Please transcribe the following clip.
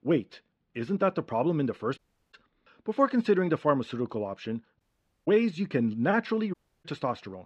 Wait, isn't that the problem in the first Before considering the pharmaceutical option, ways you can naturally your